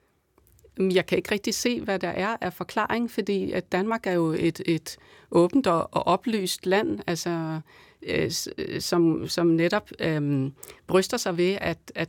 jeg kan ikke rigtig se hvad der er af forklaring, fordi at Danmark er jo et, et åbent og oplyst land, altså, som som netop øh, bryster sig ved at,